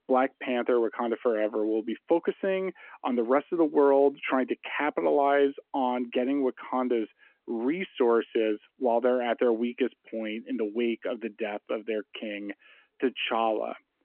Black Panther Wakanda Forever will be focusing on the rest of the world trying to capitalize on getting Wakanda's resources while they're at their weakest point in the wake of the death of their king, T'Challa.